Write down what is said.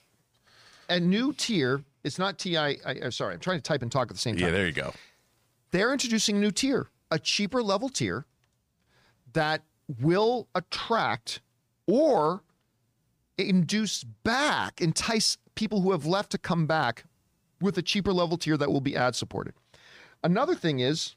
A new tier. It's not TI. I'm sorry. I'm trying to type and talk at the same time. Yeah, there you go. They're introducing a new tier, a cheaper level tier that will attract or induce back, entice people who have left to come back with a cheaper level tier that will be ad supported. Another thing is.